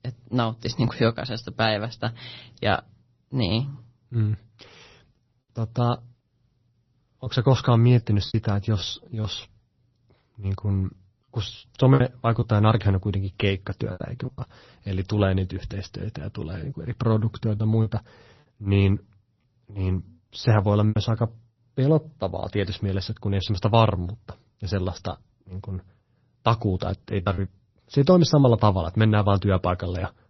että nauttisi niin kuin jokaisesta päivästä. Niin. Mm. Tota, Onko sä koskaan miettinyt sitä, että jos, jos niin kun, kun some vaikuttaa arkihan on kuitenkin keikkatyötä eikö vaan, eli tulee nyt yhteistyötä ja tulee niinku eri produktioita ja muita, niin, niin sehän voi olla myös aika pelottavaa tietyssä mielessä, että kun ei ole sellaista varmuutta ja sellaista Niinkun, takuuta, että ei tarvi, se ei toimi samalla tavalla, että mennään vaan työpaikalle ja